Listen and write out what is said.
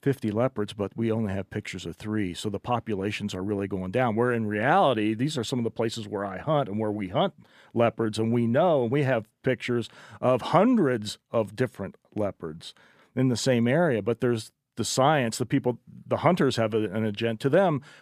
50 leopards, but we only have pictures of three. So the populations are really going down. Where in reality, these are some of the places where I hunt and where we hunt leopards, and we know we have pictures of hundreds of different leopards in the same area. But there's the science, the people, the hunters have an agenda. To them,